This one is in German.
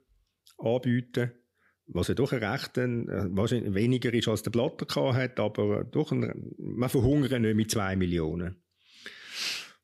anbieten was er doch erreichen, was weniger ist als der Platter aber doch ein, man verhungern nicht mit zwei Millionen.